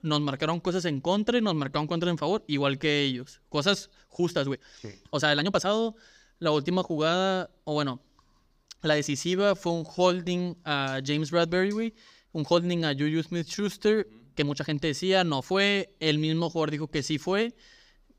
nos marcaron cosas en contra y nos marcaron cosas en favor, igual que ellos. Cosas justas, güey. Sí. O sea, el año pasado, la última jugada, o bueno, la decisiva fue un holding a James Bradbury, güey. Un holding a Juju Smith-Schuster, que mucha gente decía no fue. El mismo jugador dijo que sí fue.